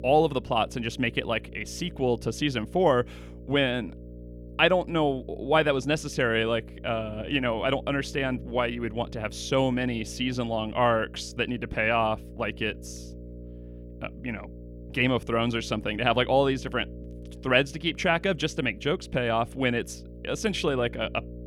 all of the plots and just make it like a sequel to season four when I don't know why that was necessary. Like, uh, you know, I don't understand why you would want to have so many season long arcs that need to pay off, like it's, uh, you know, Game of Thrones or something to have like all these different threads to keep track of just to make jokes pay off when it's essentially like a, a